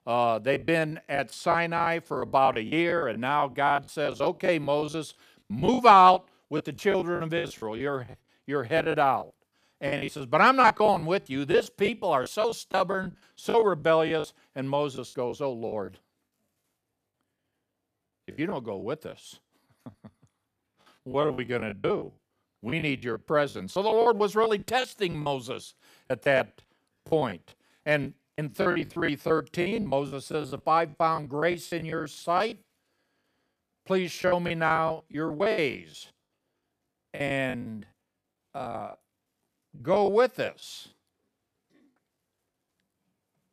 uh, they've been at Sinai for about a year, and now God says, "Okay, Moses, move out with the children of Israel. You're you're headed out." And He says, "But I'm not going with you. This people are so stubborn, so rebellious." And Moses goes, "Oh Lord, if you don't go with us," what are we going to do? we need your presence. so the lord was really testing moses at that point. and in 33.13, moses says, if i found grace in your sight, please show me now your ways. and uh, go with us.